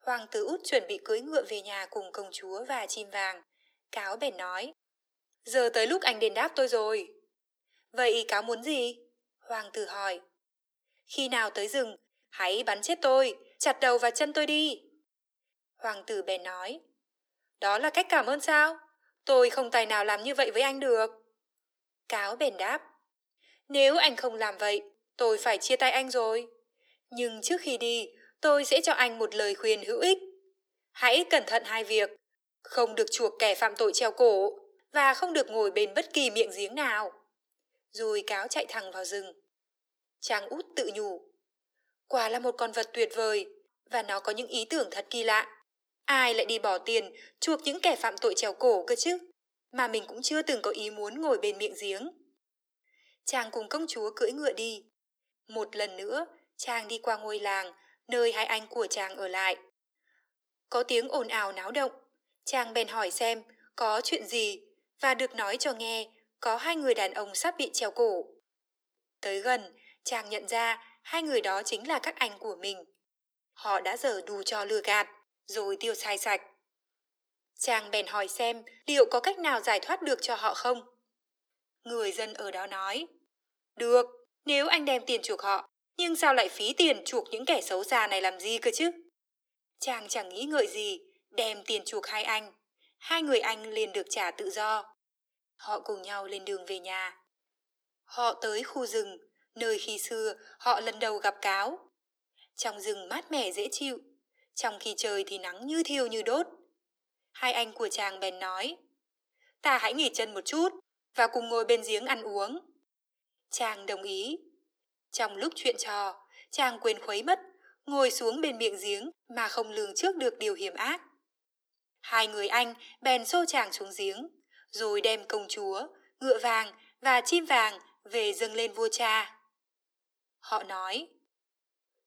hoàng tử út chuẩn bị cưỡi ngựa về nhà cùng công chúa và chim vàng cáo bèn nói giờ tới lúc anh đền đáp tôi rồi vậy cáo muốn gì hoàng tử hỏi khi nào tới rừng hãy bắn chết tôi chặt đầu và chân tôi đi hoàng tử bèn nói đó là cách cảm ơn sao tôi không tài nào làm như vậy với anh được cáo bèn đáp nếu anh không làm vậy tôi phải chia tay anh rồi nhưng trước khi đi tôi sẽ cho anh một lời khuyên hữu ích hãy cẩn thận hai việc không được chuộc kẻ phạm tội treo cổ và không được ngồi bên bất kỳ miệng giếng nào rồi cáo chạy thẳng vào rừng chàng út tự nhủ quả là một con vật tuyệt vời và nó có những ý tưởng thật kỳ lạ ai lại đi bỏ tiền chuộc những kẻ phạm tội treo cổ cơ chứ mà mình cũng chưa từng có ý muốn ngồi bên miệng giếng chàng cùng công chúa cưỡi ngựa đi một lần nữa Tràng đi qua ngôi làng, nơi hai anh của chàng ở lại. Có tiếng ồn ào náo động, chàng bèn hỏi xem có chuyện gì và được nói cho nghe có hai người đàn ông sắp bị treo cổ. Tới gần, chàng nhận ra hai người đó chính là các anh của mình. Họ đã dở đù cho lừa gạt, rồi tiêu sai sạch. Chàng bèn hỏi xem liệu có cách nào giải thoát được cho họ không. Người dân ở đó nói, Được, nếu anh đem tiền chuộc họ, nhưng sao lại phí tiền chuộc những kẻ xấu xa này làm gì cơ chứ chàng chẳng nghĩ ngợi gì đem tiền chuộc hai anh hai người anh liền được trả tự do họ cùng nhau lên đường về nhà họ tới khu rừng nơi khi xưa họ lần đầu gặp cáo trong rừng mát mẻ dễ chịu trong khi trời thì nắng như thiêu như đốt hai anh của chàng bèn nói ta hãy nghỉ chân một chút và cùng ngồi bên giếng ăn uống chàng đồng ý trong lúc chuyện trò, chàng quên khuấy mất, ngồi xuống bên miệng giếng mà không lường trước được điều hiểm ác. Hai người anh bèn xô chàng xuống giếng, rồi đem công chúa, ngựa vàng và chim vàng về dâng lên vua cha. Họ nói: